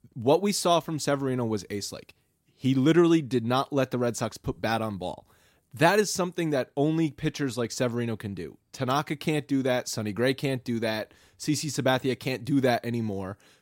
what we saw from Severino was ace like. He literally did not let the Red Sox put bat on ball. That is something that only pitchers like Severino can do. Tanaka can't do that. Sonny Gray can't do that. CC Sabathia can't do that anymore.